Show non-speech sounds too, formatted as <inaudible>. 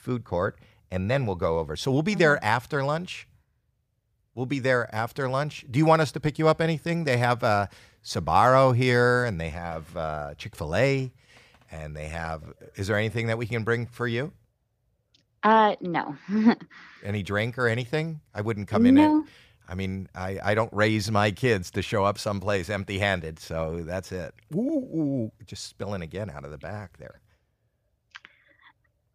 food court and then we'll go over. So we'll be mm-hmm. there after lunch. We'll be there after lunch. Do you want us to pick you up anything? They have a uh, Sabaro here, and they have uh, Chick Fil A, and they have. Is there anything that we can bring for you? Uh, no. <laughs> Any drink or anything? I wouldn't come in. No. And, I mean, I, I don't raise my kids to show up someplace empty-handed, so that's it. Ooh, just spilling again out of the back there.